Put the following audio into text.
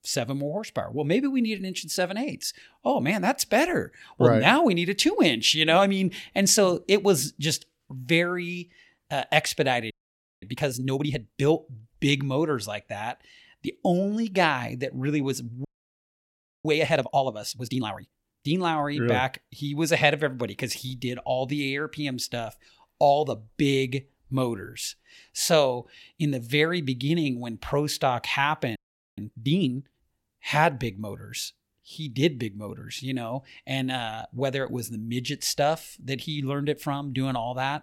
seven more horsepower. Well, maybe we need an inch and seven eighths. Oh man, that's better. Well, now we need a two inch, you know? I mean, and so it was just very uh, expedited because nobody had built big motors like that. The only guy that really was way ahead of all of us was Dean Lowry. Dean Lowry back, he was ahead of everybody because he did all the ARPM stuff all the big motors so in the very beginning when pro stock happened Dean had big motors he did big motors you know and uh, whether it was the midget stuff that he learned it from doing all that